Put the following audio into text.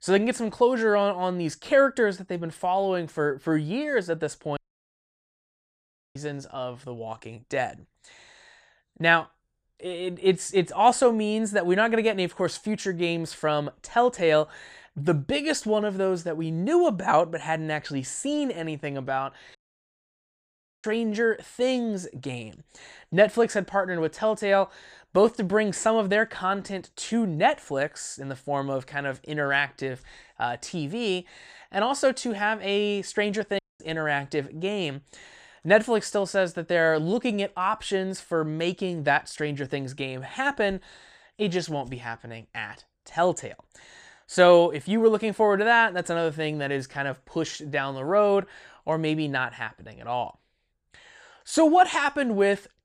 so they can get some closure on, on these characters that they've been following for, for years at this point seasons of The Walking Dead. Now, it, it's it also means that we're not going to get any of course future games from Telltale. The biggest one of those that we knew about but hadn't actually seen anything about stranger things game. Netflix had partnered with telltale both to bring some of their content to Netflix in the form of kind of interactive uh, TV and also to have a stranger things interactive game. Netflix still says that they're looking at options for making that Stranger Things game happen. It just won't be happening at Telltale. So, if you were looking forward to that, that's another thing that is kind of pushed down the road or maybe not happening at all. So, what happened with